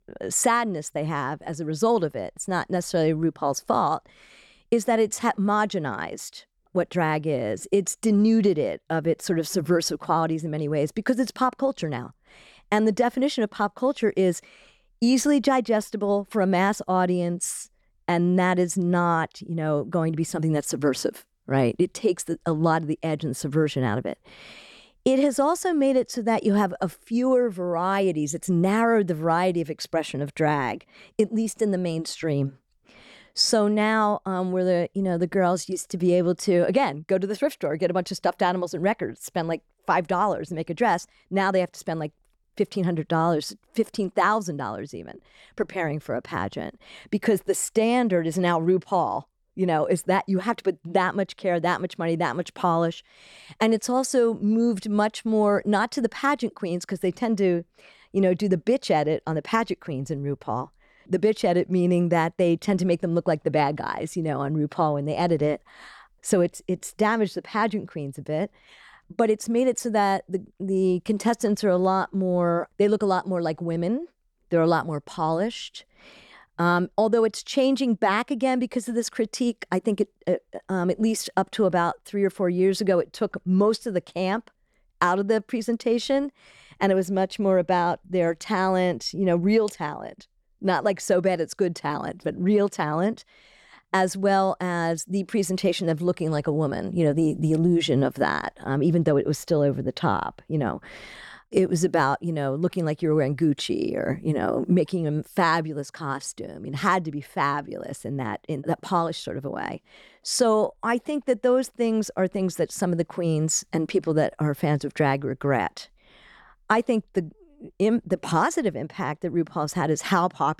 sadness they have as a result of it, it's not necessarily RuPaul's fault, is that it's homogenized what drag is it's denuded it of its sort of subversive qualities in many ways because it's pop culture now and the definition of pop culture is easily digestible for a mass audience and that is not you know going to be something that's subversive right it takes the, a lot of the edge and subversion out of it it has also made it so that you have a fewer varieties it's narrowed the variety of expression of drag at least in the mainstream so now um, where the you know the girls used to be able to again go to the thrift store get a bunch of stuffed animals and records spend like five dollars and make a dress now they have to spend like $1,500, fifteen hundred dollars fifteen thousand dollars even preparing for a pageant because the standard is now Rupaul you know is that you have to put that much care that much money that much polish and it's also moved much more not to the pageant queens because they tend to you know do the bitch edit on the pageant queens in Rupaul the bitch edit meaning that they tend to make them look like the bad guys you know on rupaul when they edit it so it's it's damaged the pageant queens a bit but it's made it so that the, the contestants are a lot more they look a lot more like women they're a lot more polished um, although it's changing back again because of this critique i think it, it um, at least up to about three or four years ago it took most of the camp out of the presentation and it was much more about their talent you know real talent not like so bad; it's good talent, but real talent, as well as the presentation of looking like a woman. You know, the the illusion of that, um, even though it was still over the top. You know, it was about you know looking like you were wearing Gucci or you know making a fabulous costume. It had to be fabulous in that in that polished sort of a way. So I think that those things are things that some of the queens and people that are fans of drag regret. I think the. In the positive impact that rupaul's had is how